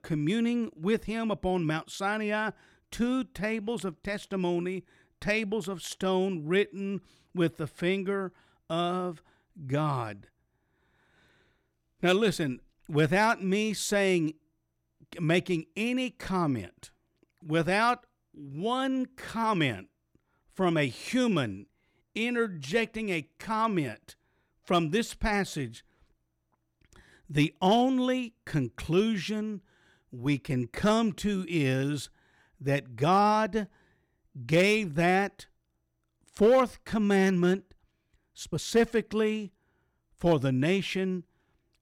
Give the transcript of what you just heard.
communing with him upon Mount Sinai, two tables of testimony, tables of stone, written with the finger of god now listen without me saying making any comment without one comment from a human interjecting a comment from this passage the only conclusion we can come to is that god gave that fourth commandment specifically for the nation